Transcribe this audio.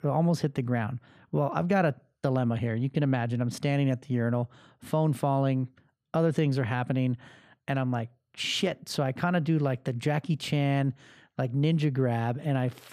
almost hit the ground. Well, I've got a dilemma here. You can imagine I'm standing at the urinal, phone falling, other things are happening, and I'm like, shit. So I kind of do like the Jackie Chan like ninja grab and I